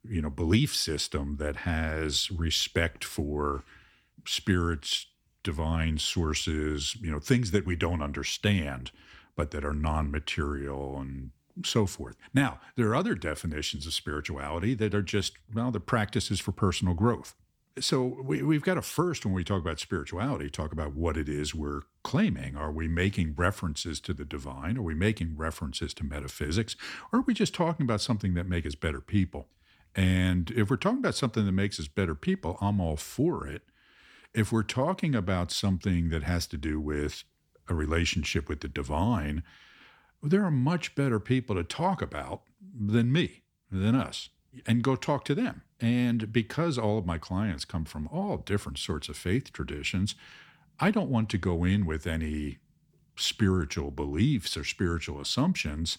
you know, belief system that has respect for spirits, divine sources, you know, things that we don't understand, but that are non-material and so forth. Now, there are other definitions of spirituality that are just, well, the practices for personal growth. So we, we've got to first, when we talk about spirituality, talk about what it is we're claiming. Are we making references to the divine? Are we making references to metaphysics? Or are we just talking about something that makes us better people? And if we're talking about something that makes us better people, I'm all for it. If we're talking about something that has to do with a relationship with the divine, there are much better people to talk about than me, than us, and go talk to them. And because all of my clients come from all different sorts of faith traditions, I don't want to go in with any spiritual beliefs or spiritual assumptions